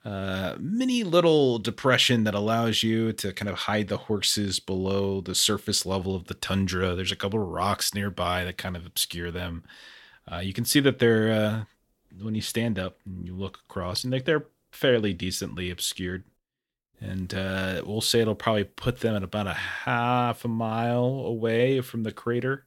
a uh, mini little depression that allows you to kind of hide the horses below the surface level of the tundra. There's a couple of rocks nearby that kind of obscure them. Uh, you can see that they're uh, when you stand up and you look across, and they're fairly decently obscured. And uh, we'll say it'll probably put them at about a half a mile away from the crater.